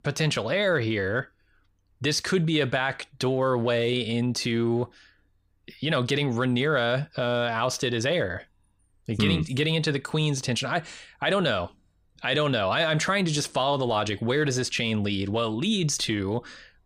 potential heir here, this could be a backdoor way into, you know, getting Rhaenyra uh, ousted as heir, like getting mm. getting into the queen's attention. I, I don't know. I don't know. I, I'm trying to just follow the logic. Where does this chain lead? Well, it leads to